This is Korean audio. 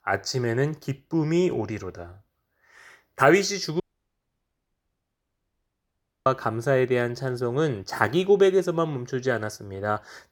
아침에는 기쁨이 오리로다. 다윗이 죽음의 은혜와 감사에 대한 찬송은 자기 고백에서만 멈추지 않았습니다.